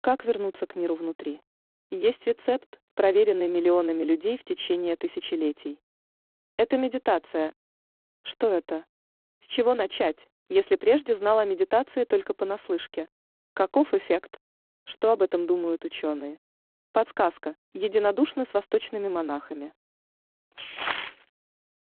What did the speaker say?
Как вернуться к миру внутри? Есть рецепт, проверенный миллионами людей в течение тысячелетий. Это медитация. Что это? С чего начать, если прежде знала о медитации только понаслышке? Каков эффект? Что об этом думают ученые? Подсказка. Единодушно с восточными монахами.